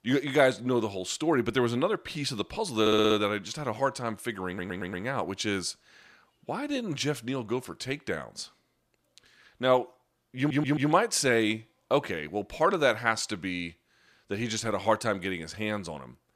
You, you guys know the whole story, but there was another piece of the puzzle there that I just had a hard time figuring out, which is why didn't jeff neal go for takedowns now you might say okay well part of that has to be that he just had a hard time getting his hands on him